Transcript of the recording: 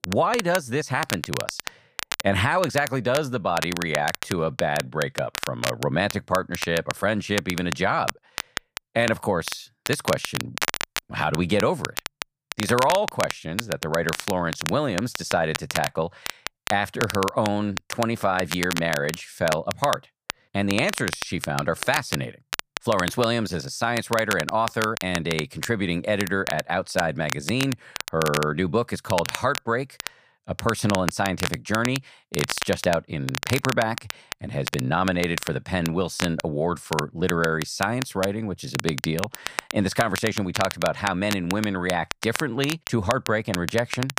Why does this happen to us? And how exactly does the body react to a bad breakup from a romantic partnership, a friendship, even a job? And of course, this question how do we get over it? These are all questions that the writer Florence Williams decided to tackle after her own 25 year marriage fell apart. And the answers she found are fascinating. Florence Williams is a science writer and author and a contributing editor at Outside Magazine. Her new book is called Heartbreak, A Personal and Scientific Journey. It's just out in paperback and has been nominated for the Penn Wilson Award for Literary Science Writing, which is a big deal. In this conversation, we talked about how men and women react differently to heartbreak and rejection,